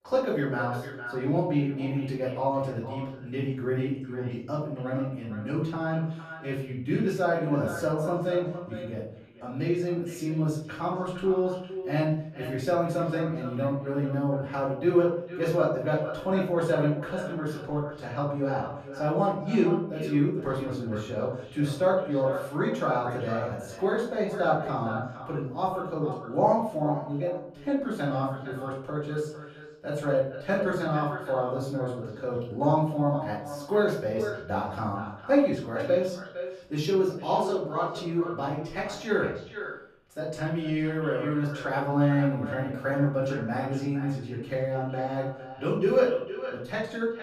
click of your mouse, so you won't be needing to get all into the deep nitty gritty. You will be up and running in no time. If you do decide you want to sell something, you could get Amazing seamless commerce tools. And if you're selling something and you don't really know how to do it, guess what? They've got 24 7 customer support to help you out. So I want you, that's you, the person listening to this show, to start your free trial today at squarespace.com. Put an offer code LONGFORM. You'll get 10% off your first purchase. That's right, 10% off for our listeners with the code LONGFORM at squarespace.com. Thank you, Squarespace. This show is also brought to you by Texture. It's that time of year where everyone is traveling and you're trying to cram a bunch of magazines into your carry on bag. Don't do it. With Texture,